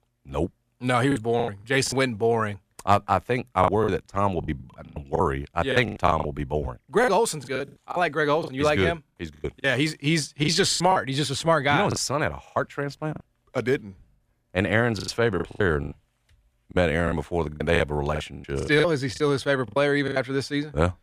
Nope. No, he was boring. Jason went boring. I, I think I worry that Tom will be I don't worry. I yeah. think Tom will be boring. Greg Olson's good. I like Greg Olson. You he's like good. him? He's good. Yeah, he's he's he's just smart. He's just a smart guy. You know his son had a heart transplant? I didn't. And Aaron's his favorite player and met Aaron before the game. They have a relationship. Still? Is he still his favorite player even after this season? Yeah.